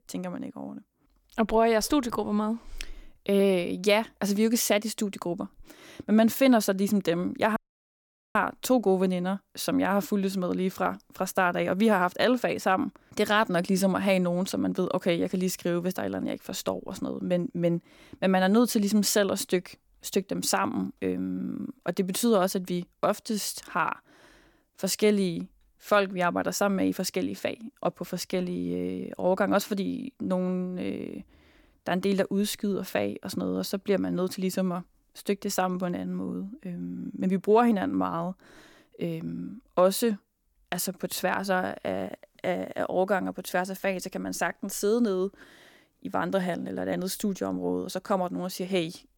tænker man ikke over det. Og bruger jeres studiegrupper meget? Øh, ja, altså vi er jo ikke sat i studiegrupper, men man finder sig ligesom dem. Jeg har to gode veninder, som jeg har fulgt med lige fra, fra start af, og vi har haft alle fag sammen. Det er ret nok ligesom at have nogen, som man ved, okay, jeg kan lige skrive, hvis der er et eller anden, jeg ikke forstår, og sådan noget. Men, men, men man er nødt til ligesom selv at stykke, stykke dem sammen, øhm, og det betyder også, at vi oftest har forskellige folk, vi arbejder sammen med i forskellige fag, og på forskellige øh, overgang, også fordi nogen... Øh, der er en del, der udskyder fag og sådan noget, og så bliver man nødt til ligesom at stykke det sammen på en anden måde. Øhm, men vi bruger hinanden meget. Øhm, også altså på tværs af, af, af, af årgang og på tværs af fag, så kan man sagtens sidde nede i vandrehallen eller et andet studieområde, og så kommer der nogen og siger, hey,